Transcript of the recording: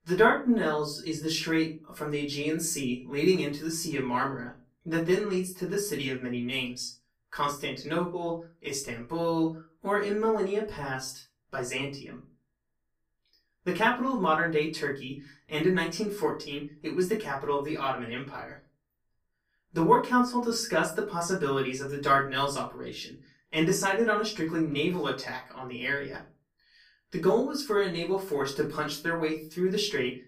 the dardanelles is the strait from the aegean sea leading into the sea of marmara that then leads to the city of many names constantinople istanbul or in millennia past byzantium the capital of modern-day turkey and in 1914 it was the capital of the ottoman empire the war council discussed the possibilities of the dardanelles operation and decided on a strictly naval attack on the area the goal was for a naval force to punch their way through the strait